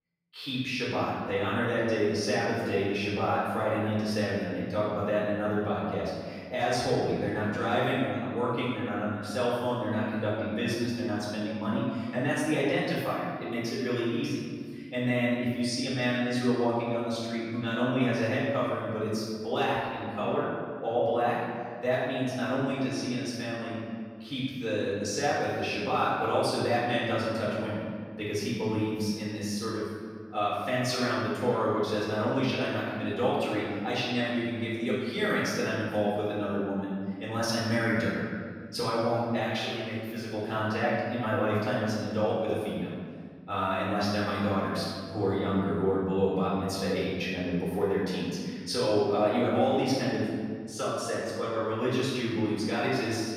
keep shabbat they honor that day the sabbath day the shabbat friday night to saturday night talk about that in another podcast as holy they're not driving they're not working they're not on their cell phone they're not conducting business they're not spending money and that's the identifier it makes it really easy and then if you see a man in israel walking down the street who not only has a head covering but it's black in color all black that means not only does he and his family keep the the sabbath the shabbat but also that man doesn't touch women because he believes in this sort of uh, fence around the Torah, which says not only should I not commit adultery, I should never even give the appearance that I'm involved with another woman unless I'm married to her. So I won't actually make physical contact in my lifetime as an adult with a female uh, unless they're my daughters who are younger, who are below bat mitzvah age, kind of before their teens. So uh, you have all these kind of subsets, but a religious Jew believes God exists,